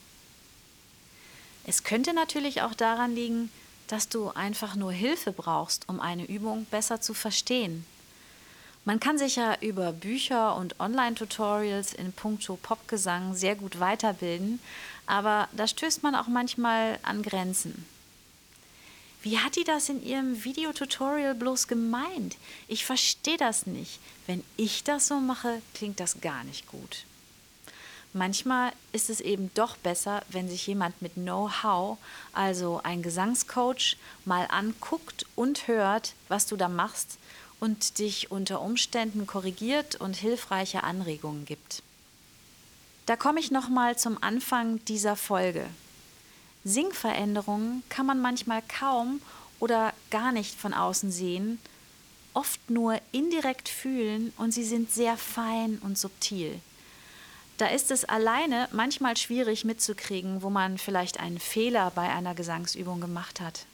Es könnte natürlich auch daran liegen, dass du einfach nur Hilfe brauchst, um eine Übung besser zu verstehen. Man kann sich ja über Bücher und Online-Tutorials in puncto Popgesang sehr gut weiterbilden, aber da stößt man auch manchmal an Grenzen. Wie hat die das in ihrem Videotutorial bloß gemeint? Ich verstehe das nicht. Wenn ich das so mache, klingt das gar nicht gut. Manchmal ist es eben doch besser, wenn sich jemand mit Know-how, also ein Gesangscoach, mal anguckt und hört, was du da machst und dich unter Umständen korrigiert und hilfreiche Anregungen gibt. Da komme ich nochmal zum Anfang dieser Folge. Singveränderungen kann man manchmal kaum oder gar nicht von außen sehen, oft nur indirekt fühlen und sie sind sehr fein und subtil. Da ist es alleine manchmal schwierig mitzukriegen, wo man vielleicht einen Fehler bei einer Gesangsübung gemacht hat.